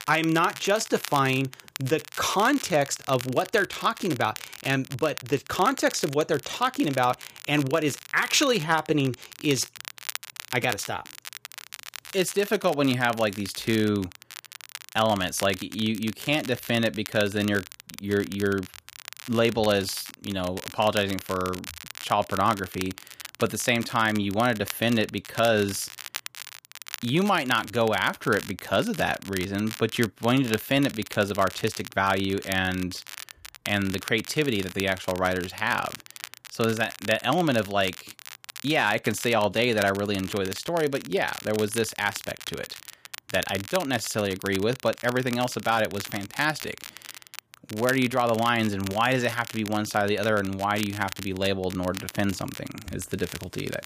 I'm not justifying the context of what they're talking about, and but the context of what they're talking about and what is actually happening is, I got to stop. It's difficult when you have like these two elements. Like you, you can't defend it because then you're you're you're labeled as you know apologizing for child pornography. But at the same time, you want to defend it because you might not go after it because of that reason. But you're going to defend it because of artistic value and and the creativity that the actual writers have. So is that that element of like. Yeah, I can say all day that I really enjoy this story, but yeah, there was this aspect to it that I don't necessarily agree with, but everything else about it was fantastic. Where do you draw the lines and why does it have to be one side or the other and why do you have to be labeled in order to defend something is the difficulty that